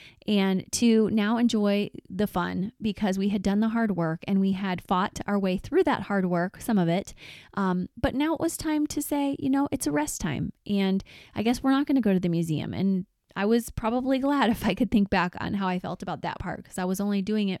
and to now enjoy the fun because we had done the hard work and we had fought our way through that hard work, some of it. Um, but now it was time to say, you know, it's a rest time. And I guess we're not going to go to the museum. And I was probably glad if I could think back on how I felt about that part because I was only doing it